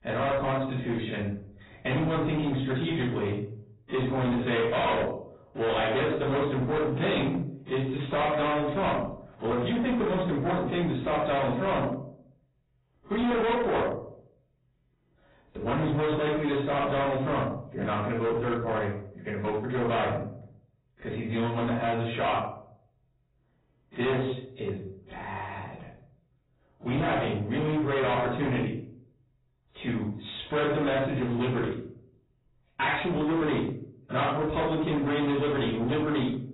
and our Constitution, anyone thinking strategically. Is going to say, oh, well, I guess the most important thing is to stop Donald Trump. Well, if you think the most important thing to stop Donald Trump, who are you going to vote for? The one who's most likely to stop Donald Trump, you're not going to vote third party. You're going to vote for Joe Biden because he's the only one that has a shot. This is bad. We have a really great opportunity to spread the message of liberty, actual liberty. Not Republican branded liberty, Liberty,